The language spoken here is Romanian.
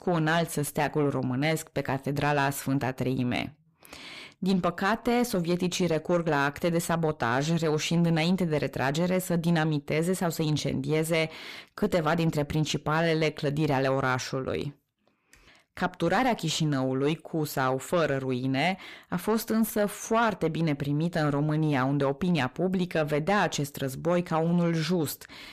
înalță steagul românesc pe Catedrala Sfânta Treime. Din păcate, sovieticii recurg la acte de sabotaj, reușind înainte de retragere să dinamiteze sau să incendieze câteva dintre principalele clădiri ale orașului. Capturarea Chișinăului, cu sau fără ruine, a fost însă foarte bine primită în România, unde opinia publică vedea acest război ca unul just